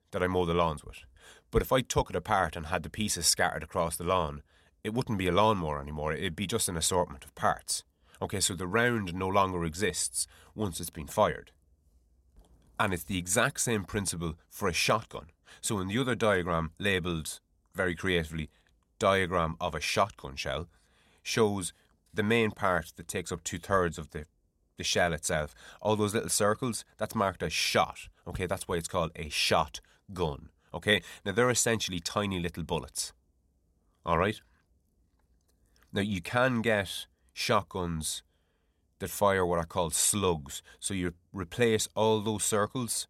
that i mow the lawns with but if i took it apart and had the pieces scattered across the lawn it wouldn't be a lawnmower anymore it'd be just an assortment of parts okay so the round no longer exists once it's been fired and it's the exact same principle for a shotgun. So in the other diagram, labelled very creatively, diagram of a shotgun shell, shows the main part that takes up two thirds of the, the shell itself. All those little circles, that's marked as shot. Okay, that's why it's called a shotgun. Okay? Now they're essentially tiny little bullets. Alright? Now you can get shotguns. That fire what are called slugs. So you replace all those circles